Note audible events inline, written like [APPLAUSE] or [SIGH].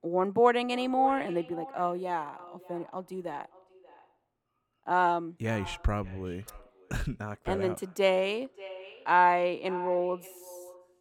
onboarding anymore? And they'd be like, Oh yeah, I'll fin- I'll do that. Um, yeah, you should probably [LAUGHS] knock and that. And then out. today I enrolled